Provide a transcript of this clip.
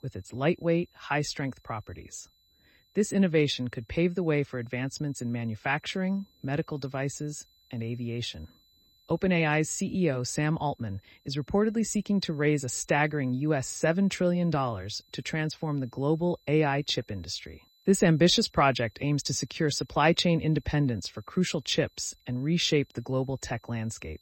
with its lightweight, high-strength properties. This innovation could pave the way for advancements in manufacturing, medical devices, and aviation. OpenAI's CEO, Sam Altman, is reportedly seeking to raise a staggering US $7 trillion to transform the global AI chip industry. This ambitious project aims to secure supply chain independence for crucial chips and reshape the global tech